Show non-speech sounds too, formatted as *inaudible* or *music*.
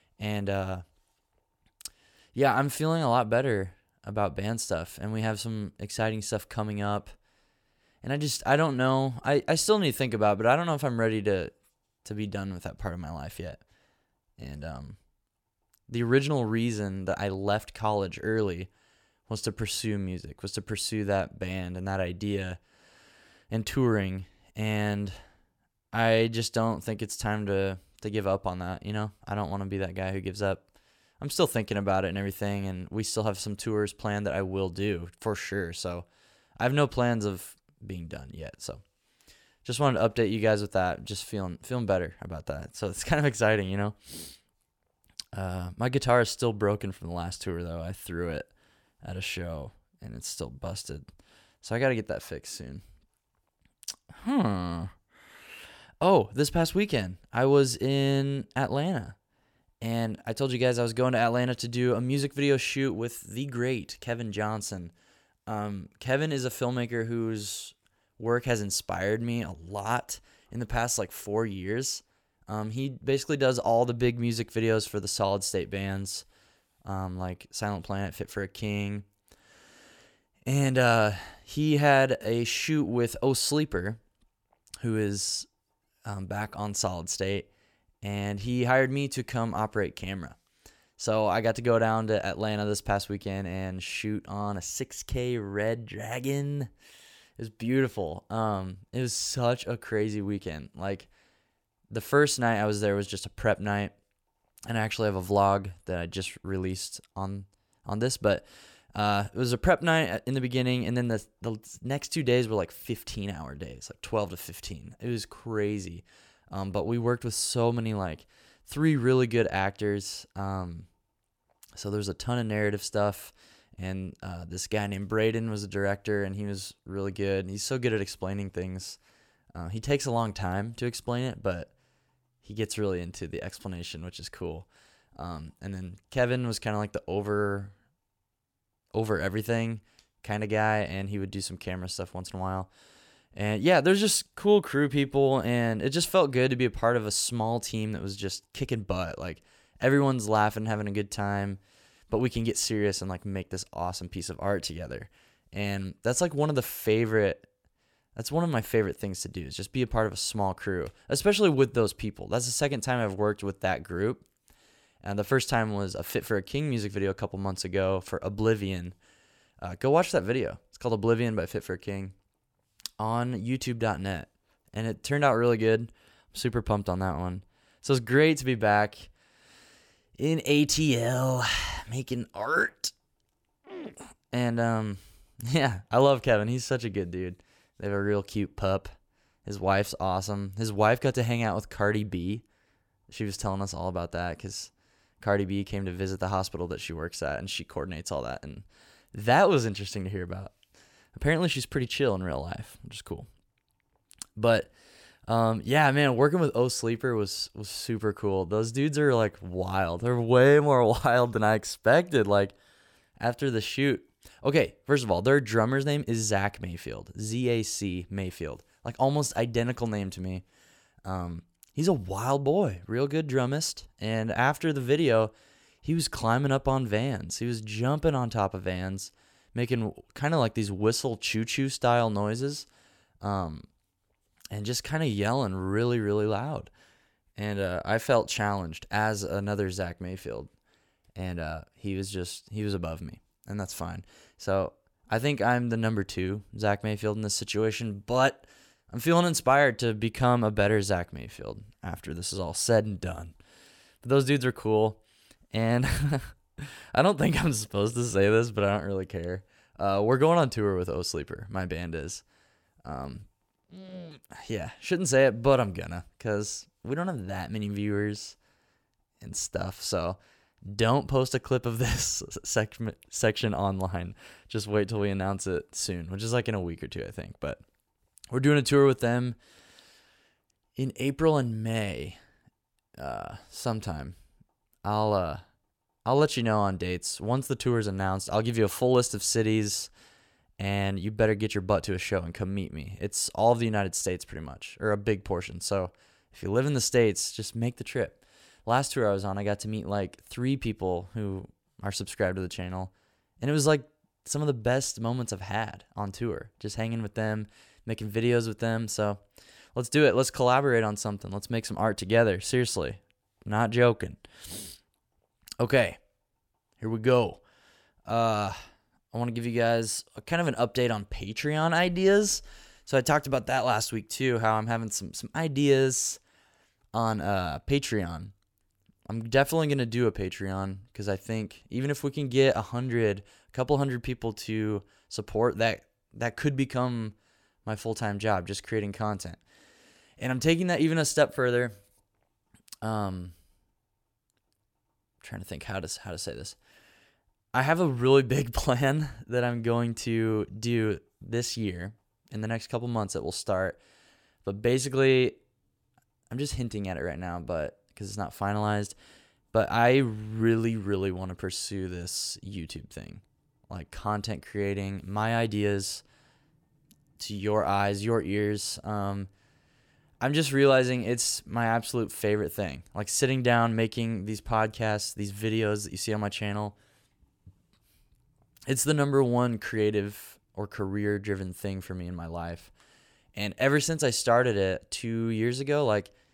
and uh yeah, I'm feeling a lot better about band stuff, and we have some exciting stuff coming up. And I just I don't know. I, I still need to think about, it, but I don't know if I'm ready to to be done with that part of my life yet. And um, the original reason that I left college early was to pursue music, was to pursue that band and that idea, and touring. And I just don't think it's time to to give up on that. You know, I don't want to be that guy who gives up. I'm still thinking about it and everything, and we still have some tours planned that I will do for sure. So I have no plans of being done yet. So just wanted to update you guys with that. Just feeling feeling better about that. So it's kind of exciting, you know. Uh, my guitar is still broken from the last tour, though. I threw it at a show and it's still busted. So I got to get that fixed soon. Hmm. Huh. Oh, this past weekend I was in Atlanta. And I told you guys I was going to Atlanta to do a music video shoot with the great Kevin Johnson. Um, Kevin is a filmmaker whose work has inspired me a lot in the past like four years. Um, he basically does all the big music videos for the Solid State bands, um, like Silent Planet, Fit for a King. And uh, he had a shoot with O Sleeper, who is um, back on Solid State. And he hired me to come operate camera. So I got to go down to Atlanta this past weekend and shoot on a 6K red dragon. It was beautiful. Um it was such a crazy weekend. Like the first night I was there was just a prep night. And I actually have a vlog that I just released on on this, but uh, it was a prep night in the beginning and then the, the next two days were like fifteen hour days, like twelve to fifteen. It was crazy. Um, but we worked with so many like three really good actors. Um, so there's a ton of narrative stuff. And uh, this guy named Braden was a director and he was really good and he's so good at explaining things. Uh, he takes a long time to explain it, but he gets really into the explanation, which is cool. Um, and then Kevin was kind of like the over over everything kind of guy, and he would do some camera stuff once in a while. And yeah, there's just cool crew people, and it just felt good to be a part of a small team that was just kicking butt. Like everyone's laughing, having a good time, but we can get serious and like make this awesome piece of art together. And that's like one of the favorite. That's one of my favorite things to do is just be a part of a small crew, especially with those people. That's the second time I've worked with that group, and the first time was a fit for a king music video a couple months ago for Oblivion. Uh, go watch that video. It's called Oblivion by Fit for a King on youtube.net and it turned out really good. I'm super pumped on that one. So it's great to be back in ATL making art. And um yeah, I love Kevin. He's such a good dude. They have a real cute pup. His wife's awesome. His wife got to hang out with Cardi B. She was telling us all about that cuz Cardi B came to visit the hospital that she works at and she coordinates all that and that was interesting to hear about. Apparently, she's pretty chill in real life, which is cool. But, um, yeah, man, working with O Sleeper was, was super cool. Those dudes are, like, wild. They're way more wild than I expected, like, after the shoot. Okay, first of all, their drummer's name is Zach Mayfield, Z-A-C Mayfield. Like, almost identical name to me. Um, he's a wild boy, real good drumist. And after the video, he was climbing up on vans. He was jumping on top of vans. Making kind of like these whistle choo-choo style noises um, and just kind of yelling really, really loud. And uh, I felt challenged as another Zach Mayfield. And uh, he was just, he was above me. And that's fine. So I think I'm the number two Zach Mayfield in this situation, but I'm feeling inspired to become a better Zach Mayfield after this is all said and done. But those dudes are cool. And. *laughs* I don't think I'm supposed to say this, but I don't really care. Uh, we're going on tour with O Sleeper. My band is, um, yeah, shouldn't say it, but I'm gonna, cause we don't have that many viewers and stuff. So, don't post a clip of this section section online. Just wait till we announce it soon, which is like in a week or two, I think. But we're doing a tour with them in April and May, Uh, sometime. I'll uh. I'll let you know on dates. Once the tour is announced, I'll give you a full list of cities and you better get your butt to a show and come meet me. It's all of the United States pretty much, or a big portion. So if you live in the States, just make the trip. Last tour I was on, I got to meet like three people who are subscribed to the channel. And it was like some of the best moments I've had on tour, just hanging with them, making videos with them. So let's do it. Let's collaborate on something. Let's make some art together. Seriously, not joking okay here we go uh, i want to give you guys a kind of an update on patreon ideas so i talked about that last week too how i'm having some some ideas on uh patreon i'm definitely gonna do a patreon because i think even if we can get a hundred couple hundred people to support that that could become my full-time job just creating content and i'm taking that even a step further um trying to think how to how to say this. I have a really big plan that I'm going to do this year in the next couple months that will start. But basically I'm just hinting at it right now but cuz it's not finalized. But I really really want to pursue this YouTube thing. Like content creating, my ideas to your eyes, your ears. Um I'm just realizing it's my absolute favorite thing, like sitting down, making these podcasts, these videos that you see on my channel. It's the number one creative or career-driven thing for me in my life, and ever since I started it two years ago, like